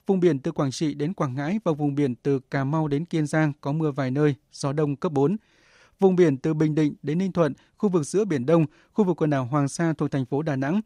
Vùng biển từ Quảng Trị đến Quảng Ngãi và vùng biển từ Cà Mau đến Kiên Giang có mưa vài nơi, gió đông cấp 4. Vùng biển từ Bình Định đến Ninh Thuận, khu vực giữa biển Đông, khu vực quần đảo Hoàng Sa thuộc thành phố Đà Nẵng,